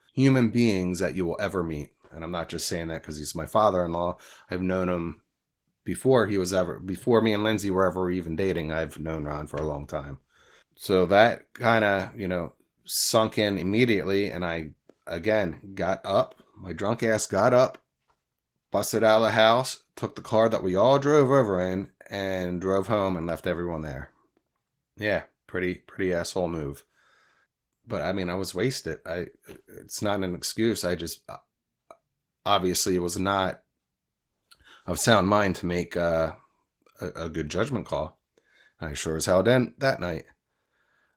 human beings that you will ever meet. And I'm not just saying that because he's my father in law. I've known him before he was ever, before me and Lindsay were ever even dating. I've known Ron for a long time. So that kind of, you know, Sunk in immediately, and I again got up. My drunk ass got up, busted out of the house, took the car that we all drove over in, and drove home and left everyone there. Yeah, pretty pretty asshole move. But I mean, I was wasted. I, it's not an excuse. I just obviously it was not of sound mind to make uh, a, a good judgment call. I sure as hell didn't that night.